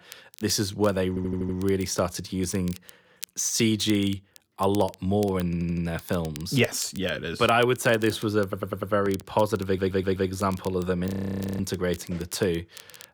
this is where they really started using CG a lot more in their films. Yes, yeah, it is. But I would say this was a very positive example of them integrating the two,